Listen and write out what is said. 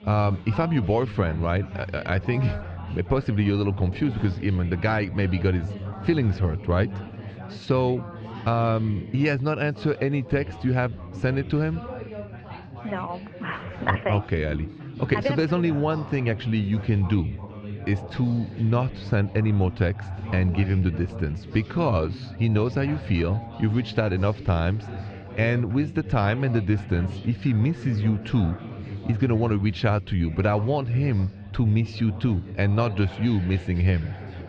um, if i'm your boyfriend right I, I think possibly you're a little confused because even the guy maybe got his feelings hurt right so um, he has not answered any text you have sent it to him no nothing. okay ali okay I've so there's only one call. thing actually you can do is to not send any more text and give him the distance because he knows how you feel. you've reached out enough times. and with the time and the distance, if he misses you too, he's going to want to reach out to you. but i want him to miss you too and not just you missing him.